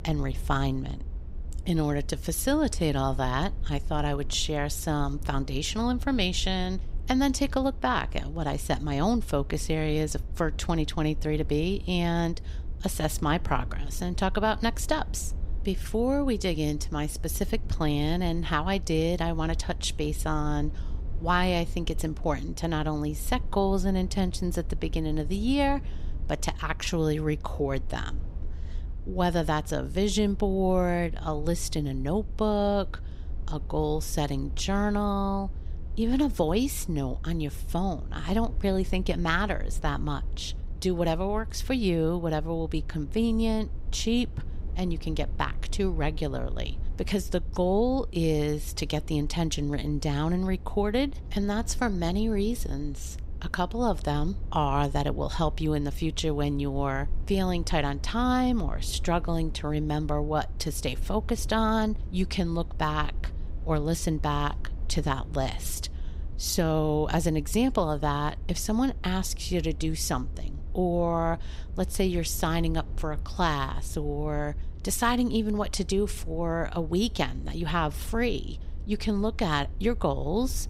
and refinement. In order to facilitate all that, I thought I would share some foundational information and then take a look back at what I set my own focus areas for 2023 to be and assess my progress and talk about next steps. Before we dig into my specific plan and how I did, I want to touch base on why I think it's important to not only set goals and intentions at the beginning of the year, but to actually record them. Whether that's a vision board, a list in a notebook, a goal setting journal, even a voice note on your phone, I don't really think it matters that much. Do whatever works for you, whatever will be convenient, cheap. And you can get back to regularly because the goal is to get the intention written down and recorded. And that's for many reasons. A couple of them are that it will help you in the future when you're feeling tight on time or struggling to remember what to stay focused on. You can look back or listen back to that list. So, as an example of that, if someone asks you to do something, or let's say you're signing up for a class or deciding even what to do for a weekend that you have free, you can look at your goals